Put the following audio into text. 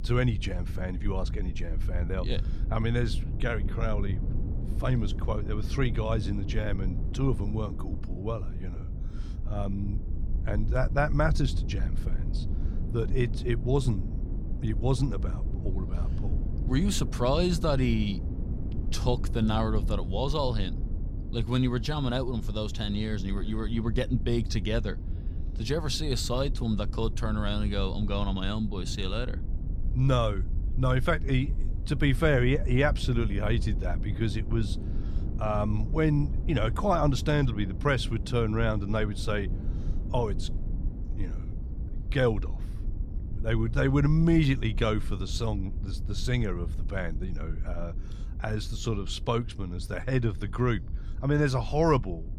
to any jam fan. If you ask any jam fan, they yeah. I mean, there's Gary Crowley, famous quote: "There were three guys in the jam, and two of them weren't called Paul Weller." You know, um, and that, that matters to jam fans that it, it wasn't it wasn't about all about Paul. Were you surprised that he took the narrative that it was all him? Like when you were jamming out with him for those 10 years and you were, you, were, you were getting big together, did you ever see a side to him that could turn around and go, I'm going on my own, boy, see you later? No, no. In fact, he, to be fair, he, he absolutely hated that because it was um, when, you know, quite understandably, the press would turn around and they would say, Oh, it's, you know, Geldof. They would, they would immediately go for the song, the, the singer of the band, you know, uh, as the sort of spokesman, as the head of the group i mean there's a